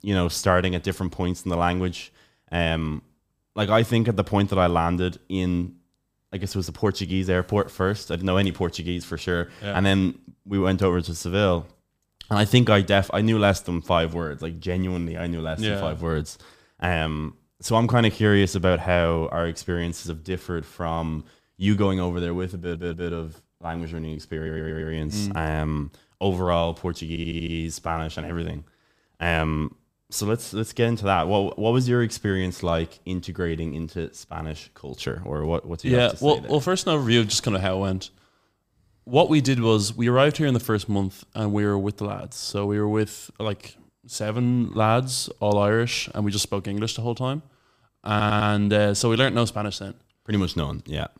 you know starting at different points in the language. Um, like I think at the point that I landed in, I guess it was the Portuguese airport first. I didn't know any Portuguese for sure, yeah. and then we went over to Seville, and I think I def I knew less than five words. Like genuinely, I knew less yeah. than five words. Um, so, I'm kind of curious about how our experiences have differed from you going over there with a bit of language learning experience, mm. um, overall Portuguese, Spanish, and everything. Um, so, let's, let's get into that. What, what was your experience like integrating into Spanish culture, or what what's your experience? Yeah, like to well, well, first, an overview of just kind of how it went. What we did was we arrived here in the first month and we were with the lads. So, we were with like seven lads, all Irish, and we just spoke English the whole time and uh, so we learned no spanish then pretty much none yeah